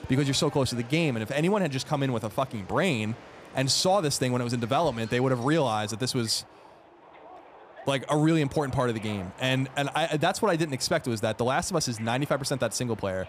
because you're so close to the game. And if anyone had just come in with a fucking brain and saw this thing when it was in development, they would have realized that this was. Like a really important part of the game and and I that's what I didn't expect was that the last of us is ninety five percent that single player,